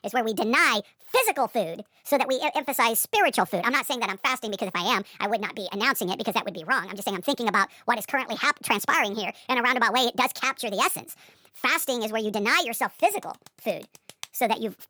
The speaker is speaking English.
is where we deny physical food so that we emphasize spiritual food. I'm not saying that I'm fasting because if I am, I would not be announcing it because that would be wrong. I'm just saying I'm thinking about what is currently hap- transpiring here in a roundabout way it does capture the essence. Fasting is where you deny yourself physical food so that you